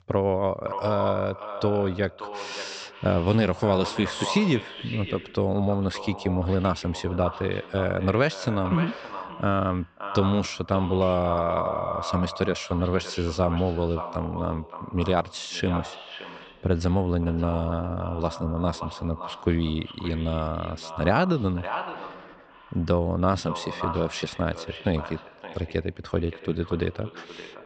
про то, як вони рахували своїх сусідів. Ну, тобто, умовно, скільки могли насамсі вдати норвежці нам. Mm-hmm. Тому що там була сама історія, що норвежці замовили там на мільярд чимось. Передзамовлення на, на насамси, на пускові і на снаряди до них, до насамсів і до F-16, ну, які ракети підходять туди-туди. Е,